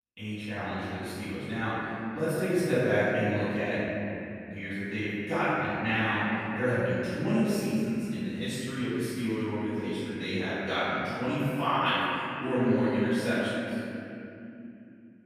a challenge for the Steelers. Now, let's take a step back and look at. Years that they've gotten that. Now, there have been 20 seasons in the history of the Steelers organization that they have gotten 25 or more interceptions.